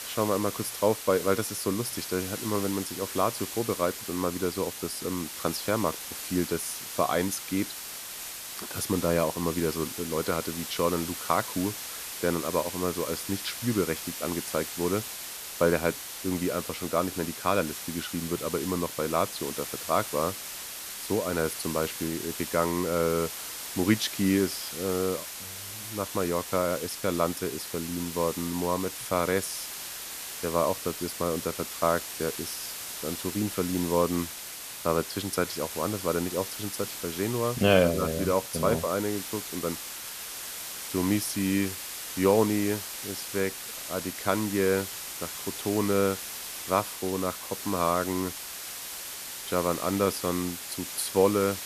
Schauen wir einmal kurz drauf, bei, weil das ist so lustig. Da hat immer, wenn man sich auf Lazio vorbereitet und mal wieder so auf das Transfermarktprofil des Vereins geht, dass man da ja auch immer wieder so Leute hatte wie Jordan Lukaku, der dann aber auch immer so als nicht spielberechtigt angezeigt wurde, weil der halt irgendwie einfach schon gar nicht mehr in die Kaderliste geschrieben wird, aber immer noch bei Lazio unter Vertrag war. So einer ist zum Beispiel gegangen. Uh, Muritschki ist uh, nach Mallorca. Escalante ist verliehen worden. Mohamed Fares, der war auch das diesmal unter Vertrag. Der ist an Turin verliehen worden. War aber zwischenzeitlich auch woanders. War der nicht auch zwischenzeitlich bei Genua? Er ja, ja, ja, hat ja, wieder ja. auch zwei genau. Vereine geguckt und dann Domisi, Joni ist weg. Adikanje nach Crotone. Raffro nach Kopenhagen. Javan Anderson zu Zwolle.